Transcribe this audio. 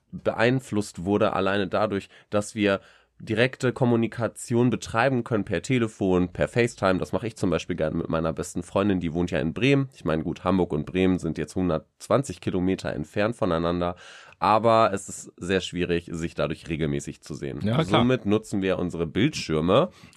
beeinflusst wurde, alleine dadurch, dass wir direkte Kommunikation betreiben können per Telefon, per FaceTime. Das mache ich zum Beispiel gerne mit meiner besten Freundin, die wohnt ja in Bremen. Ich meine, gut, Hamburg und Bremen sind jetzt 120 Kilometer entfernt voneinander. Aber es ist sehr schwierig, sich dadurch regelmäßig zu sehen. Ja, Somit nutzen wir unsere Bildschirme,